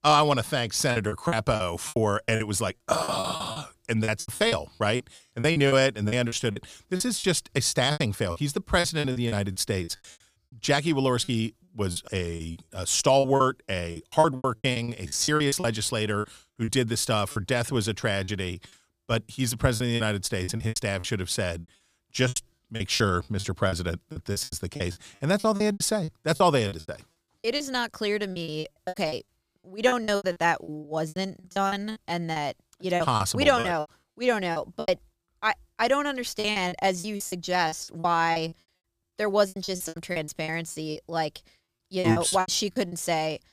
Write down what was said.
Oh, I wanna thank Senator Crapo for, and it was like, oh, and that's a fail, right? And they knew it and they understood it. This is just a staffing fail. He's the president of the United States. Jackie Walorski was a, a stalwart, a hardworking, a serious legislator who did this stuff. Her death was a tragedy, but he's the president of the United States, and his staff should have said, "Just make sure, Mr. President, that this is the case." And that's all they had to say. That's all they had to say. It is not clear to me. Okay, we don't know that that wasn't done, and that you know, possible, we don't but. know, we don't know. But I, I don't understand, as you suggest, why. There wasn't just some transparency, like, you know, Oops. why she couldn't say,